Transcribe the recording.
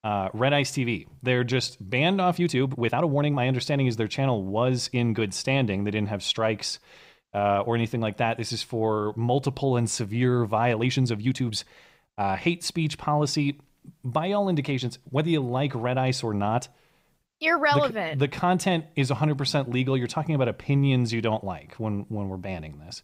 uh, Red Ice TV. They're just banned off YouTube without a warning. My understanding is their channel was in good standing, they didn't have strikes uh, or anything like that. This is for multiple and severe violations of YouTube's uh, hate speech policy. By all indications, whether you like red ice or not, irrelevant. The, the content is 100% legal. You're talking about opinions you don't like. When when we're banning this,